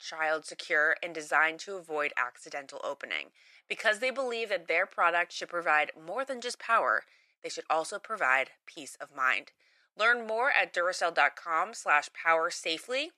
child secure and designed to avoid accidental opening because they believe that their product should provide more than just power they should also provide peace of mind learn more at duracell.com slash powersafely